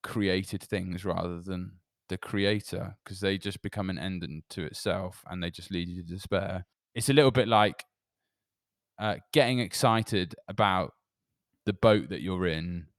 created things rather than the creator because they just become an end to itself and they just lead you to despair it's a little bit like uh, getting excited about the boat that you're in